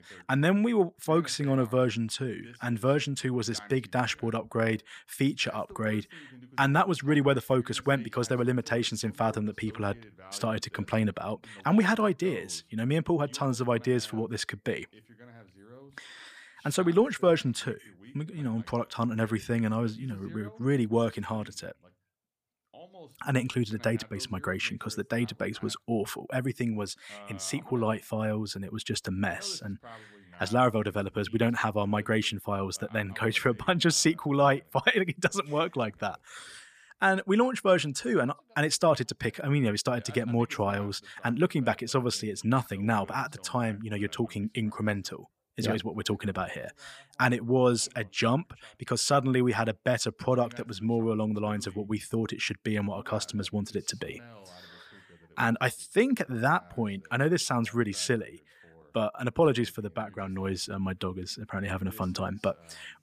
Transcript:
and then we were focusing on a version 2 and version 2 was this big dashboard upgrade feature upgrade and that was really where the focus went because there were limitations in fathom that people had started to complain about and we had ideas you know me and paul had tons of ideas for what this could be and so we launched version 2 you know on product hunt and everything and i was you know we were really working hard at it and it included a database migration because the database was awful. Everything was in SQLite files, and it was just a mess. And as Laravel developers, we don't have our migration files that then code for a bunch of SQLite files. It doesn't work like that. And we launched version two, and and it started to pick. I mean, you know, we started to get more trials. And looking back, it's obviously it's nothing now. But at the time, you know, you're talking incremental. Is yeah. always what we're talking about here, and it was a jump because suddenly we had a better product that was more along the lines of what we thought it should be and what our customers wanted it to be. And I think at that point, I know this sounds really silly, but an apologies for the background noise. Uh, my dog is apparently having a fun time, but